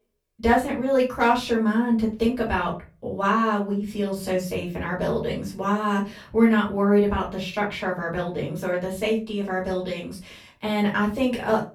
doesn't really cross your mind to think about. Why we feel so safe in our buildings? Why we're not worried about the structure of our buildings or the safety of our buildings? And I think a,